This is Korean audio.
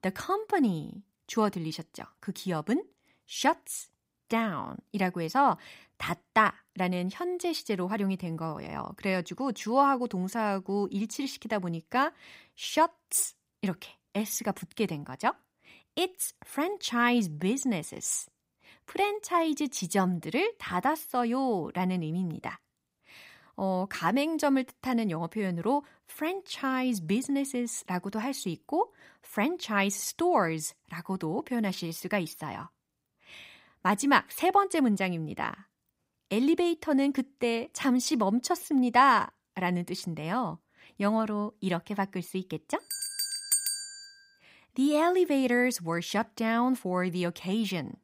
The company 주어 들리셨죠? 그 기업은 shuts down 이라고 해서 닫다 라는 현재 시제로 활용이 된 거예요. 그래가지고 주어하고 동사하고 일치를 시키다 보니까 shuts 이렇게 s가 붙게 된 거죠? It's franchise businesses. 프랜차이즈 지점들을 닫았어요라는 의미입니다. 어, 가맹점을 뜻하는 영어 표현으로 franchise businesses라고도 할수 있고 franchise stores라고도 표현하실 수가 있어요. 마지막 세 번째 문장입니다. 엘리베이터는 그때 잠시 멈췄습니다라는 뜻인데요. 영어로 이렇게 바꿀 수 있겠죠? The elevators were shut down for the occasion.